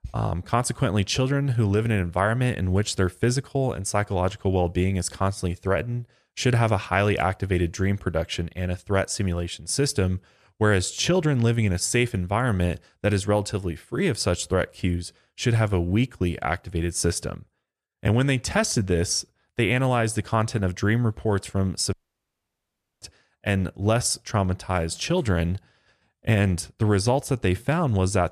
Um, consequently, children who live in an environment in which their physical and psychological well being is constantly threatened should have a highly activated dream production and a threat simulation system, whereas children living in a safe environment that is relatively free of such threat cues should have a weakly activated system. And when they tested this, they analyzed the content of dream reports from severely traumatized and less traumatized children and the results that they found was that